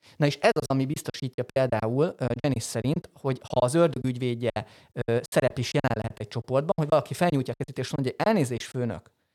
Na és ez az, ami biztosítja például Jenny szerint, hogy ha az ördögügyvédje szerep is jelen lehet egy csoportban, hogy valaki felnyújtja a kezét és mondja, elnézés elnézést főnök,